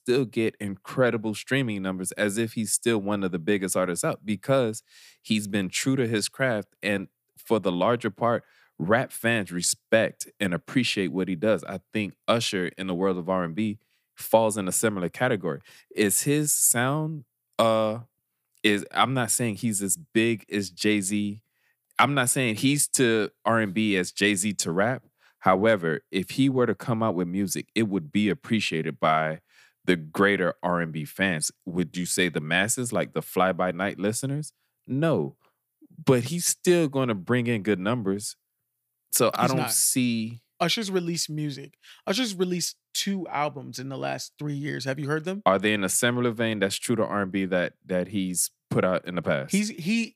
get incredible streaming numbers as if he's still one of the biggest artists out because he's been true to his craft and for the larger part rap fans respect and appreciate what he does i think usher in the world of r&b falls in a similar category is his sound uh is I'm not saying he's as big as Jay-Z. I'm not saying he's to R&B as Jay-Z to rap. However, if he were to come out with music, it would be appreciated by the greater R&B fans. Would you say the masses like the fly-by-night listeners? No. But he's still going to bring in good numbers. So he's I don't not- see Usher's released music. Usher's released two albums in the last three years. Have you heard them? Are they in a similar vein? That's true to R and B that that he's put out in the past. He's he